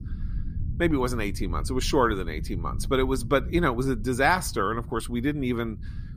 Maybe it wasn't eighteen months; it was shorter than eighteen months. But it was, but you know, it was a disaster. And of course, we didn't even,